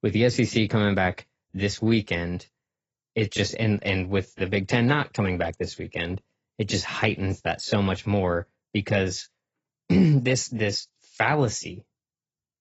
with the SEC coming back this weekend, it just and, and with the Big 10 not coming back this weekend, it just heightens that so much more because this this fallacy